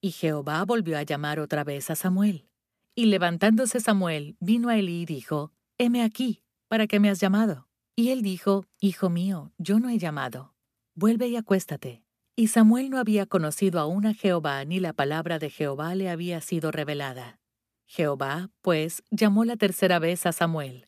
Y Jehová volvió a llamar otra vez a Samuel. Y levantándose Samuel, vino a él y dijo, Heme aquí, ¿para qué me has llamado? Y él dijo, Hijo mío, yo no he llamado vuelve y acuéstate. Y Samuel no había conocido aún a Jehová ni la palabra de Jehová le había sido revelada. Jehová, pues, llamó la tercera vez a Samuel,